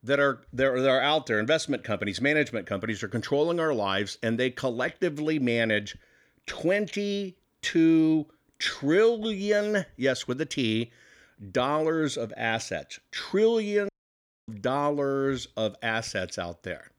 that are, that are out there, investment companies, management companies, are controlling our lives, and they collectively manage 22. Trillion, yes, with a T, dollars of assets. Trillions of dollars of assets out there.